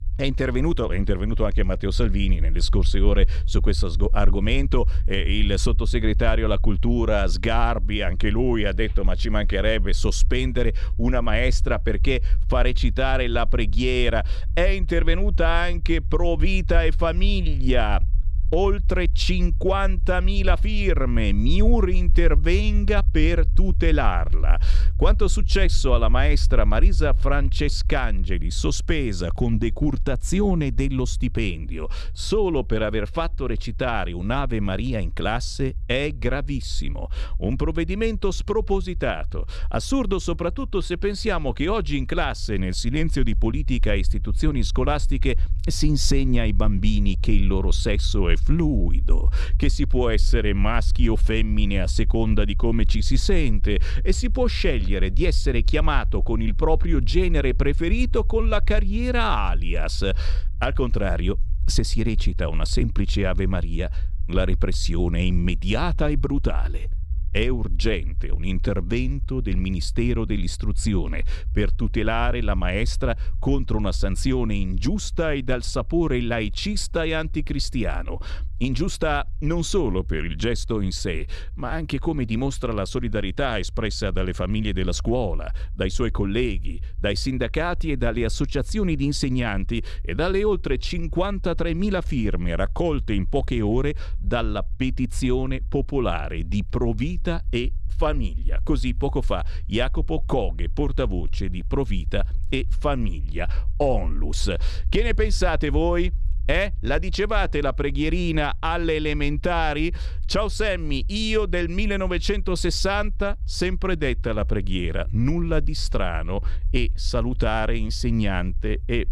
È intervenuto, è intervenuto anche Matteo Salvini nelle scorse ore su questo sgo- argomento, eh, il sottosegretario alla cultura Sgarbi, anche lui ha detto ma ci mancherebbe sospendere una maestra perché fare recitare la preghiera. È intervenuta anche Pro Vita e Famiglia oltre 50.000 firme Miur intervenga per tutelarla quanto successo alla maestra Marisa Francescangeli sospesa con decurtazione dello stipendio solo per aver fatto recitare un'ave Maria in classe è gravissimo un provvedimento spropositato assurdo soprattutto se pensiamo che oggi in classe nel silenzio di politica e istituzioni scolastiche si insegna ai bambini che il loro sesso è Fluido, che si può essere maschi o femmine a seconda di come ci si sente, e si può scegliere di essere chiamato con il proprio genere preferito con la carriera alias. Al contrario, se si recita una semplice Ave Maria, la repressione è immediata e brutale. È urgente un intervento del Ministero dell'Istruzione per tutelare la maestra contro una sanzione ingiusta e dal sapore laicista e anticristiano. Ingiusta non solo per il gesto in sé, ma anche come dimostra la solidarietà espressa dalle famiglie della scuola, dai suoi colleghi, dai sindacati e dalle associazioni di insegnanti e dalle oltre 53.000 firme raccolte in poche ore dalla petizione popolare di Provita e Famiglia. Così poco fa, Jacopo Coghe, portavoce di Provita e Famiglia Onlus. Che ne pensate voi? Eh, la dicevate la preghierina alle elementari? Ciao Sammy, io del 1960, sempre detta la preghiera, nulla di strano. E salutare insegnante e